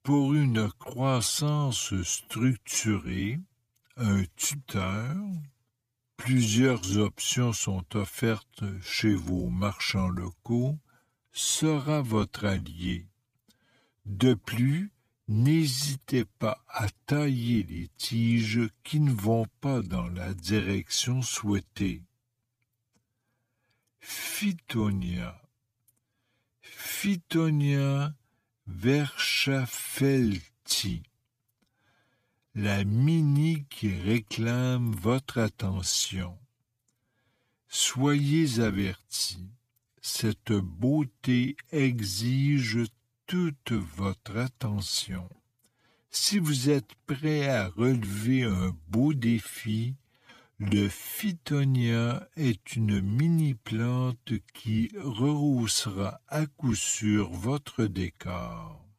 pour une croissance structurée, un tuteur, plusieurs options sont offertes chez vos marchands locaux, sera votre allié. De plus, n'hésitez pas à tailler les tiges qui ne vont pas dans la direction souhaitée. Phytonia, Phytonia verchafelti, la mini qui réclame votre attention. Soyez avertis, cette beauté exige toute votre attention. Si vous êtes prêt à relever un beau défi, le Phytonia est une mini-plante qui rehaussera à coup sûr votre décor.